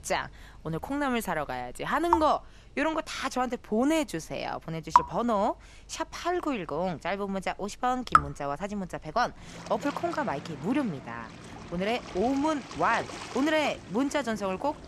오늘 콩나물 사러 가야지 하는 거 이런 거다 저한테 보내주세요 보내주실 번호 샵 #8910 짧은 문자 50원 긴 문자와 사진 문자 100원 어플 콩과 마이키 무료입니다 오늘의 오문완 오늘의 문자 전송을 꼭